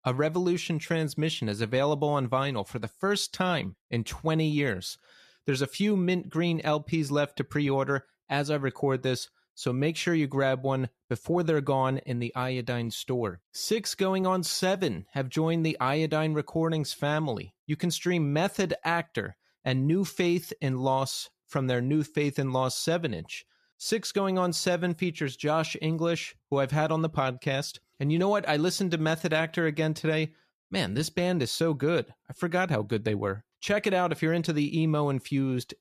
a revolution transmission is available on vinyl for the first time in 20 years there's a few mint green lps left to pre-order as i record this so make sure you grab one before they're gone in the iodine store six going on seven have joined the iodine recordings family you can stream method actor and new faith in loss from their new faith in loss seven inch Six Going On Seven features Josh English, who I've had on the podcast. And you know what? I listened to Method Actor again today. Man, this band is so good. I forgot how good they were. Check it out if you're into the emo infused